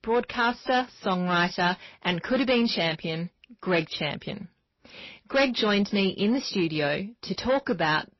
broadcaster songwriter and could have been champion greg champion greg joined me in the studio to talk about